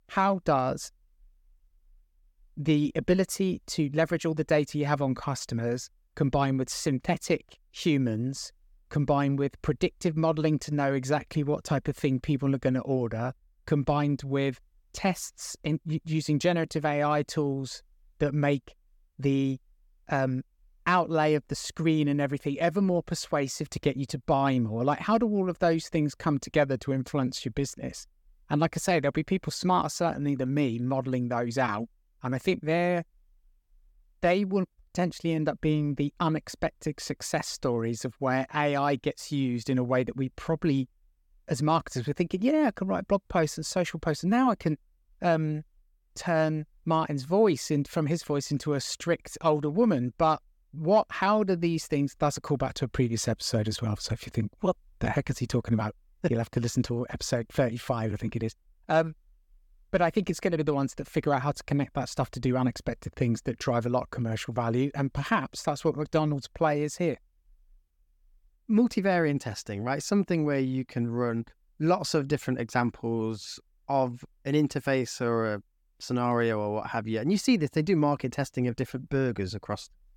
how does the ability to leverage all the data you have on customers combined with synthetic humans, combined with predictive modeling to know exactly what type of thing people are going to order, combined with tests in, using generative AI tools? that make the um, outlay of the screen and everything ever more persuasive to get you to buy more. like, how do all of those things come together to influence your business? and like i say, there'll be people smarter, certainly than me modelling those out. and i think they will potentially end up being the unexpected success stories of where ai gets used in a way that we probably, as marketers, we're thinking, yeah, i can write blog posts and social posts. and now i can um, turn martin's voice and from his voice into a strict older woman but what how do these things that's a callback to a previous episode as well so if you think what the heck is he talking about you'll have to listen to episode 35 i think it is um but i think it's going to be the ones that figure out how to connect that stuff to do unexpected things that drive a lot of commercial value and perhaps that's what mcdonald's play is here multivariant testing right something where you can run lots of different examples of an interface or a Scenario or what have you. And you see this, they do market testing of different burgers across